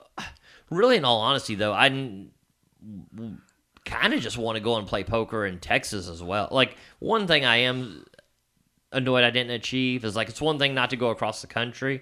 really in all honesty, though. I kind of just want to go and play poker in Texas as well. Like, one thing I am annoyed I didn't achieve is like it's one thing not to go across the country,